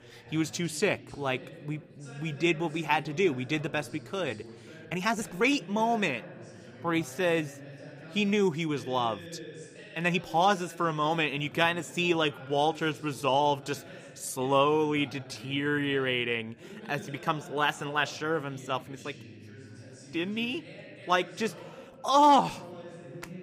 he was too sick like we we did what we had to do we did the best we could and he has this great moment where he says he knew he was loved and then he pauses for a moment and you kind of see like walter's resolve just slowly deteriorating as he becomes less and less sure of himself and he's like didn't he like just Oh.